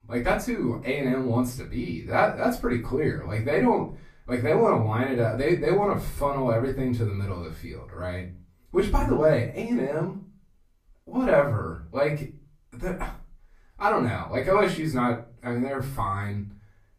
Like that's who A and M wants to be. That that's pretty clear. Like they don't like they want to line it up. They they want to funnel everything to the middle of the field, right? Which, by mm-hmm. the way, A and M, whatever, like the. I don't know. Like OSU's not. I mean, they're fine.